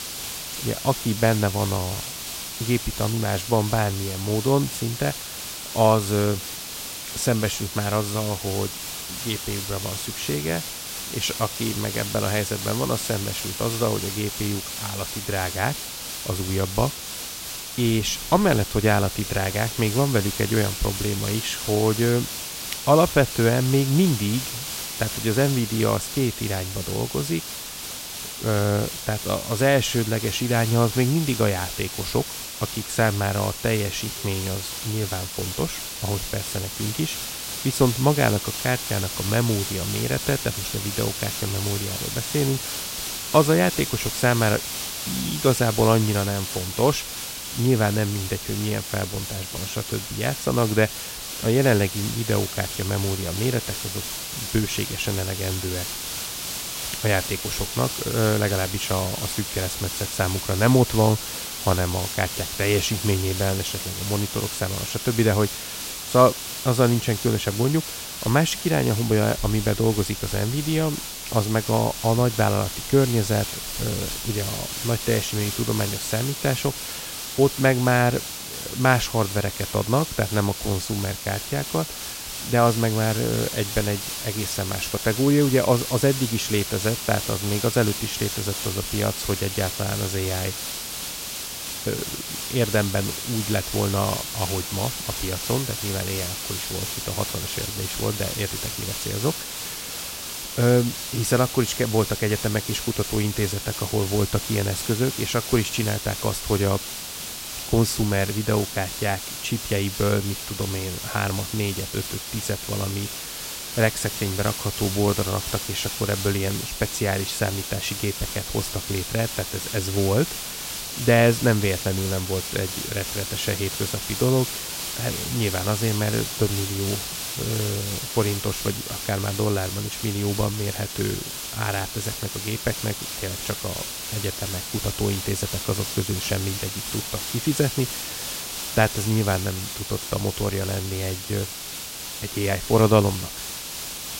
ugye aki benne van a gépi tanulásban bármilyen módon szinte, az szembesült már azzal, hogy gépi van szüksége, és aki meg ebben a helyzetben van, az szembesült azzal, hogy a GPU-k állati drágák, az újabbak, és amellett, hogy állati drágák, még van velük egy olyan probléma is, hogy alapvetően még mindig, tehát, hogy az NVIDIA az két irányba dolgozik, tehát az elsődleges iránya az még mindig a játékosok akik számára a teljesítmény az nyilván fontos, ahogy persze nekünk is, viszont magának a kártyának a memória mérete, tehát most a videókártya memóriáról beszélünk, az a játékosok számára igazából annyira nem fontos, nyilván nem mindegy, hogy milyen felbontásban stb. játszanak, de a jelenlegi videókártya memória méretek azok bőségesen elegendőek. A játékosoknak legalábbis a, a szűk keresztmetszet számukra nem ott van, hanem a kártyák teljesítményében, esetleg a monitorok számára stb. De hogy. Szóval azzal nincsen különösebb gondjuk. A másik irány, ahol, amiben dolgozik az NVIDIA, az meg a, a nagyvállalati környezet, ugye a nagy teljesítményű tudományos számítások. Ott meg már más hardvereket adnak, tehát nem a kártyákat de az meg már egyben egy egészen más kategória. Ugye az, az, eddig is létezett, tehát az még az előtt is létezett az a piac, hogy egyáltalán az AI érdemben úgy lett volna, ahogy ma a piacon, tehát nyilván AI akkor is volt, mint a 60-as években is volt, de értitek, mire célzok. Hiszen akkor is voltak egyetemek és kutatóintézetek, ahol voltak ilyen eszközök, és akkor is csinálták azt, hogy a konszumer videókártyák csipjeiből, mit tudom én, hármat, négyet, ötöt, öt, tizet valami regszekrénybe rakható bordra raktak, és akkor ebből ilyen speciális számítási gépeket hoztak létre, tehát ez, ez volt, de ez nem véletlenül nem volt egy retretese hétköznapi dolog, nyilván azért, mert több millió forintos, vagy akár már dollárban is millióban mérhető árát ezeknek a gépeknek, tényleg csak a egyetemek, kutatóintézetek azok közül sem mindegyik tudtak kifizetni. Tehát ez nyilván nem tudott a motorja lenni egy, egy AI forradalomnak.